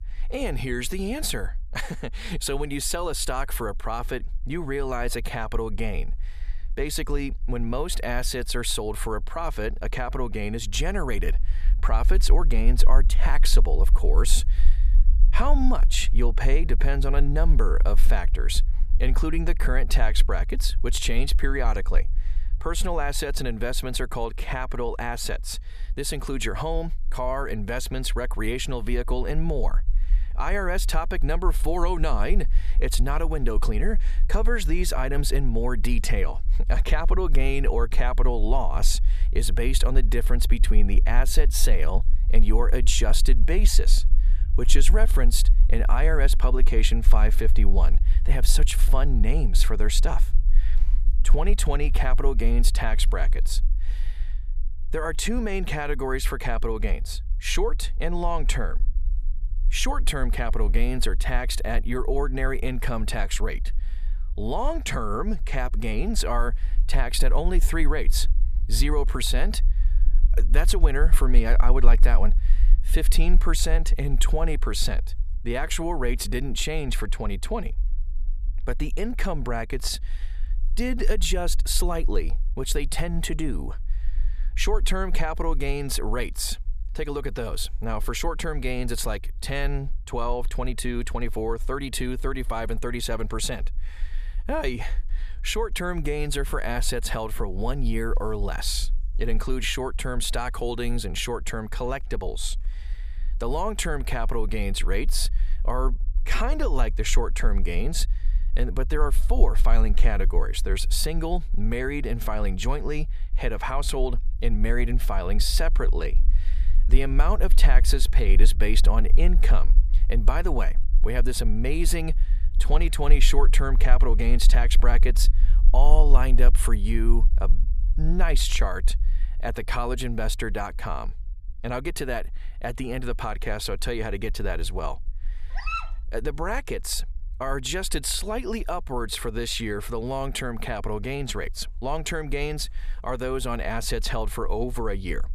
And here's the answer. so, when you sell a stock for a profit, you realize a capital gain. Basically, when most assets are sold for a profit, a capital gain is generated. Profits or gains are taxable, of course. How much you'll pay depends on a number of factors, including the current tax brackets, which change periodically. Personal assets and investments are called capital assets. This includes your home, car, investments, recreational vehicle, and more. IRS topic number 409, it's not a window cleaner, covers these items in more detail. A capital gain or capital loss is based on the difference between the asset sale and your adjusted basis, which is referenced in IRS publication 551. They have such fun names for their stuff. 2020 capital gains tax brackets. There are two main categories for capital gains short and long term. Short term capital gains are taxed at your ordinary income tax rate. Long term cap gains are taxed at only three rates 0%. That's a winner for me. I, I would like that one. 15% and 20%. The actual rates didn't change for 2020. But the income brackets did adjust slightly, which they tend to do. Short term capital gains rates take a look at those. now, for short-term gains, it's like 10, 12, 22, 24, 32, 35, and 37%. Aye. short-term gains are for assets held for one year or less. it includes short-term stock holdings and short-term collectibles. the long-term capital gains rates are kind of like the short-term gains, and, but there are four filing categories. there's single, married and filing jointly, head of household, and married and filing separately. The amount of taxes paid is based on income. And by the way, we have this amazing 2020 short-term capital gains tax brackets all lined up for you, a nice chart at the collegeinvestor.com. And I'll get to that at the end of the podcast so I'll tell you how to get to that as well. The brackets are adjusted slightly upwards for this year for the long-term capital gains rates. Long-term gains are those on assets held for over a year.